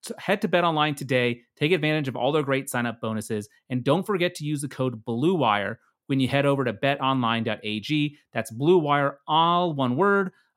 so head to BetOnline today. Take advantage of all their great sign-up bonuses, and don't forget to use the code BlueWire. When you head over to betonline.ag, that's blue wire, all one word.